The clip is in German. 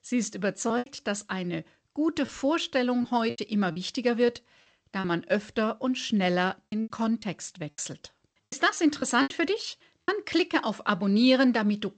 Sie ist überzeugt, dass eine gute Vorstellung heute immer wichtiger wird man öfter und schneller den Kontext wechselt. Ist das interessant für dich? Dann klicke auf Abonnieren, damit du